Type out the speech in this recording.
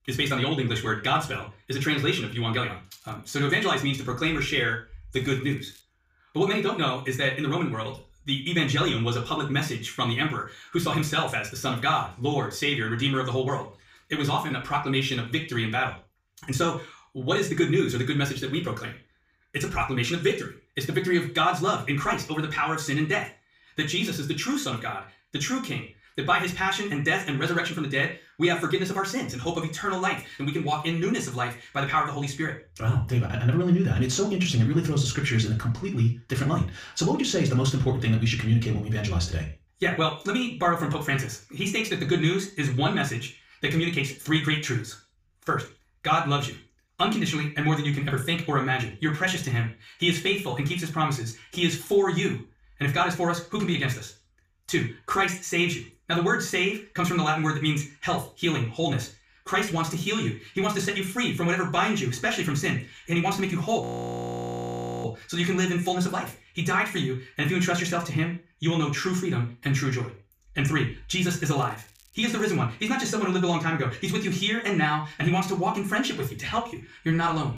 is based on the Old English word godspell, is a translation of euangelion. Um, So to evangelize means to proclaim or share the good news. But what many don't know is that in the Roman world, The Evangelium was a public message from the Emperor, who saw himself as the Son of God, Lord, Savior, and Redeemer of the whole world. It was often a proclamation of victory in battle. And so, what is the good news or the good message that we proclaim? It's a proclamation of victory. It's the victory of God's love in Christ over the power of sin and death. That Jesus is the true Son of God, the true King. That by His passion and death and resurrection from the dead, we have forgiveness of our sins and hope of eternal life. Then we can walk in newness of life by the power of the Holy Spirit. Wow, Dave! I, I never really knew that. I mean, it's so interesting. It really throws the scriptures in a completely different light. So, what would you say is the most important thing that we should communicate when we evangelize today? Yeah. Well, let me borrow from Pope Francis. He states that the good news is one message. That communicates three great truths. First, God loves you unconditionally and more than you can ever think or imagine. You're precious to Him. He is faithful and keeps His promises. He is for you. And if God is for us, who can be against us? Two, Christ saves you. Now, the word save comes from the Latin word that means health, healing, wholeness. Christ wants to heal you. He wants to set you free from whatever binds you, especially from sin. And He wants to make you whole so that you can live in fullness of life. He died for you. And if you entrust yourself to Him, you will know true freedom and true joy. And three, Jesus is alive. He is the risen one. He's not just someone who lived a long time ago. He's with you here and now. And He wants to walk in friendship with you, to help you. You're not alone.